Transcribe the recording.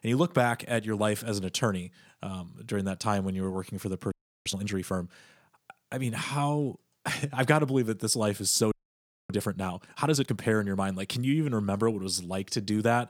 And you look back at your life as an attorney um, during that time when you were working for the personal injury firm. I mean, how, I've got to believe that this life is so different now. How does it compare in your mind? Like, can you even remember what it was like to do that